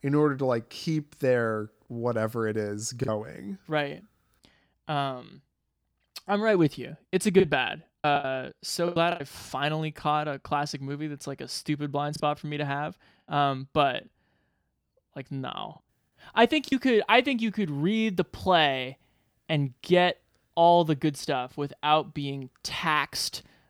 in order to like keep their Whatever it is going. Right. Um I'm right with you. It's a good bad. Uh so glad I finally caught a classic movie that's like a stupid blind spot for me to have. Um, but like no. I think you could I think you could read the play and get all the good stuff without being taxed